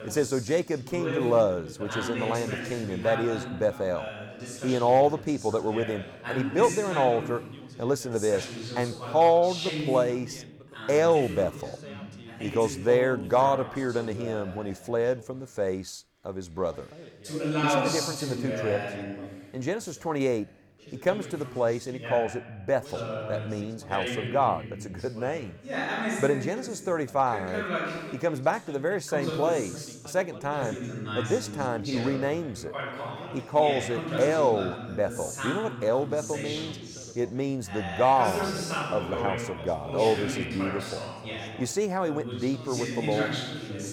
it says, So Jacob came to Luz, which is in the land of Canaan, that is Bethel, he and all the people that were with him, and he built there an altar, now listen to this, and called the place El Bethel, because there God appeared unto him when he fled from the face of his brother. Do you see the difference in the two trips? In Genesis 28, he comes to the place and he calls it Bethel. That means house of God. That's a good name. But in Genesis 35, he comes back to the very same place a second time, but this time he renames it. He calls it El Bethel. Do you know what El Bethel means? It means the God of the house of God. Oh, this is beautiful. You see how he went deeper with the Lord?